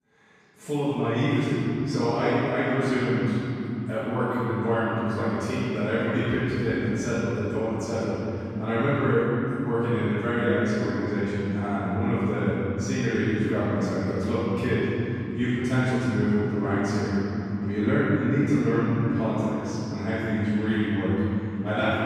Full of naivety, so I, I presumed a work environment was like a team that everybody pitched in and said what they thought, etc. And I remember working in a very legacy organization, and one of the senior leaders grabbed me aside and he goes, "Look, kid, you've potential to move up the ranks here, but you learn you need to learn politics and how things really work." I left